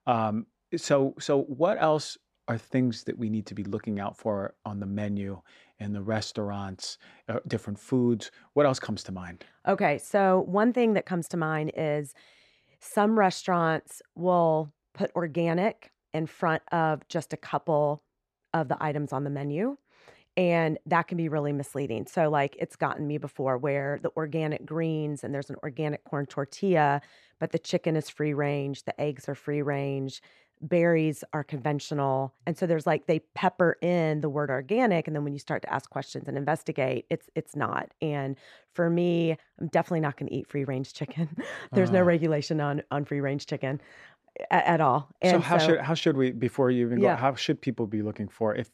so so what else are things that we need to be looking out for on the menu and the restaurants uh, different foods what else comes to mind okay so one thing that comes to mind is some restaurants will put organic in front of just a couple of the items on the menu and that can be really misleading. So like it's gotten me before where the organic greens and there's an organic corn tortilla, but the chicken is free range, the eggs are free range, berries are conventional. And so there's like they pepper in the word organic and then when you start to ask questions and investigate, it's it's not. And for me, I'm definitely not going to eat free range chicken. there's uh-huh. no regulation on on free range chicken. At all. And so how so, should how should we before you even go? Yeah. How should people be looking for if